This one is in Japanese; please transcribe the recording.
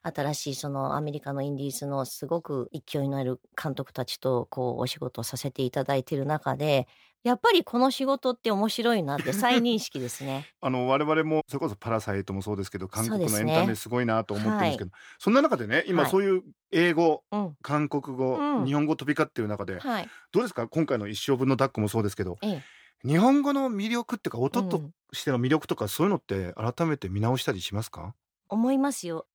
新しいそのアメリカのインディーズのすごく勢いのある監督たちとこうお仕事をさせていただいている中で、やっぱりあの我々もそれこそパラサイトもそうですけど韓国のエンタメンすごいなと思ってるんですけどそ,す、ねはい、そんな中でね今そういう英語、はい、韓国語、うん、日本語飛び交ってる中で、うん、どうですか今回の「一生分のダック」もそうですけど、はい、日本語の魅力っていうか音としての魅力とか、うん、そういうのって改めて見直したりしますか思いますよ